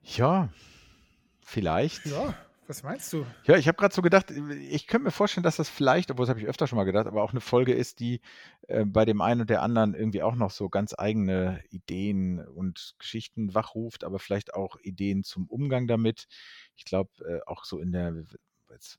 ja, vielleicht. Ja, was meinst du? Ja, ich habe gerade so gedacht, ich könnte mir vorstellen, dass das vielleicht, obwohl das habe ich öfter schon mal gedacht, aber auch eine Folge ist, die äh, bei dem einen und der anderen irgendwie auch noch so ganz eigene Ideen und Geschichten wachruft, aber vielleicht auch Ideen zum Umgang damit. Ich glaube, äh, auch so in der,